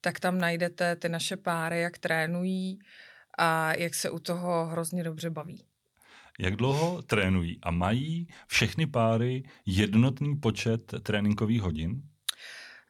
tak tam najdete ty naše páry, jak trénují a jak se u toho hrozně dobře baví jak dlouho trénují a mají všechny páry jednotný počet tréninkových hodin?